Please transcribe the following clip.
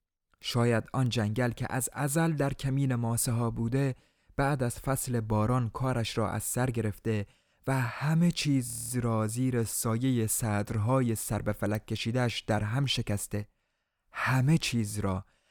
شاید آن جنگل که از ازل در کمین ماسه ها بوده بعد از فصل باران کارش را از سر گرفته و همه چیز را زیر سایه صدرهای سر به فلک کشیدهش فلک در هم شکسته همه چیز را